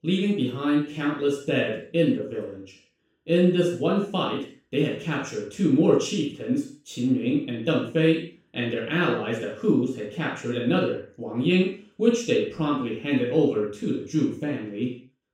Leaving behind countless dead in the village, in this one fight they had captured two more chieftains, Qin Ming and Deng Fei, and their allies. The Hu's had captured another Wang Ying, which they promptly handed over to the Zhu family.